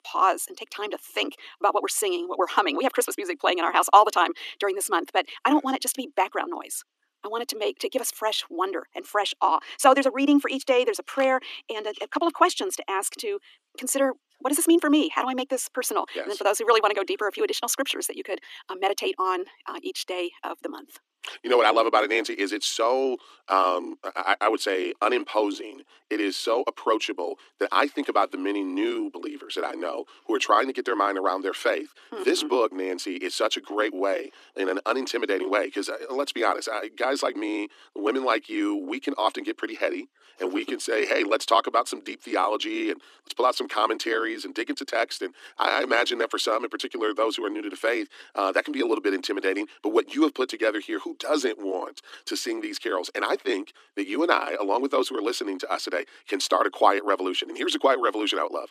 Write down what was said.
pause and take time to think about what we're singing, what we're humming. We have Christmas music playing in our house all the time during this month, but I yes. don't want it just to be background noise. I want it to make to give us fresh wonder and fresh awe. So there's a reading for each day, there's a prayer and a, a couple of questions to ask to consider what does this mean for me? How do I make this personal? Yes. And then, for those who really want to go deeper, a few additional scriptures that you could uh, meditate on uh, each day of the month. You know what I love about it, Nancy, is it's so, um, I, I would say, unimposing. It is so approachable that I think about the many new believers that I know who are trying to get their mind around their faith. this book, Nancy, is such a great way, in an unintimidating way, because uh, let's be honest I, guys like me, women like you, we can often get pretty heady and we can say, hey, let's talk about some deep theology and let's pull out some commentaries and dig into text and i imagine that for some in particular those who are new to the faith uh, that can be a little bit intimidating but what you have put together here who doesn't want to sing these carols and i think that you and i along with those who are listening to us today can start a quiet revolution and here's a quiet revolution out